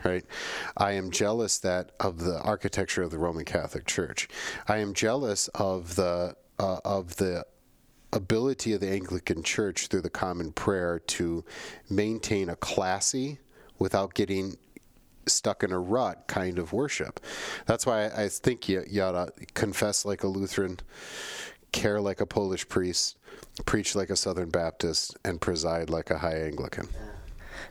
right i am jealous that of the architecture of the roman catholic church i am jealous of the uh, of the ability of the anglican church through the common prayer to Maintain a classy without getting stuck in a rut kind of worship. That's why I, I think you, you ought to confess like a Lutheran, care like a Polish priest, preach like a Southern Baptist, and preside like a high Anglican.